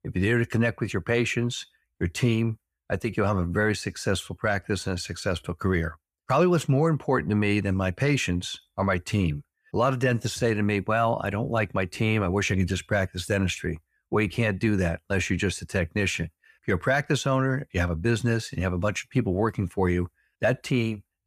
if you're there to connect with your patients, your team, I think you'll have a very successful practice and a successful career. Probably what's more important to me than my patients are my team. A lot of dentists say to me, well, I don't like my team. I wish I could just practice dentistry. Well, you can't do that unless you're just a technician. If you're a practice owner, if you have a business, and you have a bunch of people working for you, that team